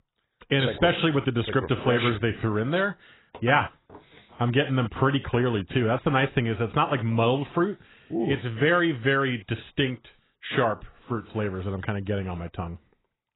it's especially like with the descriptive like flavors they threw in there. Yeah, I'm getting them pretty clearly, too. That's the nice thing is it's not like muddled fruit. Ooh. It's very, very distinct, sharp fruit flavors that I'm kind of getting on my tongue.